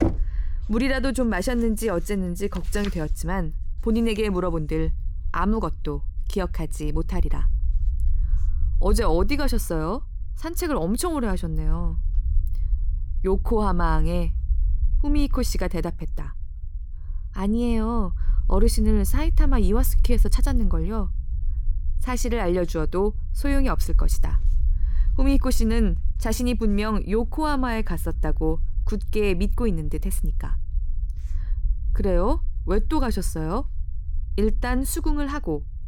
물이라도 좀 마셨는지 어쨌는지 걱정되었지만 이 본인에게 물어본들 아무 것도 기억하지 못하리라. 어제 어디 가셨어요? 산책을 엄청 오래 하셨네요. 요코하마항에 후미이코 씨가 대답했다. 아니에요. 어르신을 사이타마 이와스키에서 찾았는걸요. 사실을 알려주어도 소용이 없을 것이다. 후미이코 씨는 자신이 분명 요코하마에 갔었다고 굳게 믿고 있는 듯했으니까. 그래요? 왜또 가셨어요? 일단 수긍을 하고